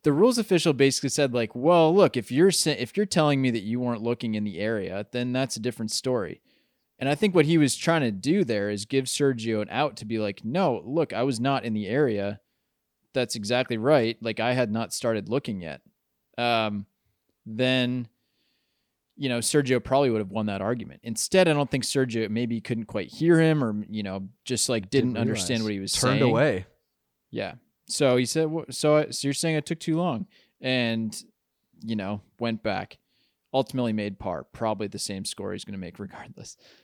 The rules official basically said like, "Well, look, if you're if you're telling me that you weren't looking in the area, then that's a different story." And I think what he was trying to do there is give Sergio an out to be like, "No, look, I was not in the area." That's exactly right. Like I had not started looking yet. Um, then you know, Sergio probably would have won that argument. Instead, I don't think Sergio maybe couldn't quite hear him or you know, just like I didn't, didn't understand what he was Turned saying. Turned away. Yeah. So he said. So, so you're saying it took too long, and you know, went back. Ultimately, made par. Probably the same score he's going to make, regardless.